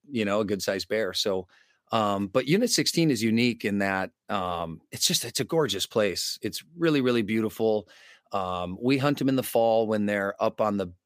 you know, a good sized bear. So um, but Unit 16 is unique in that um it's just it's a gorgeous place. It's really, really beautiful. Um, we hunt them in the fall when they're up on the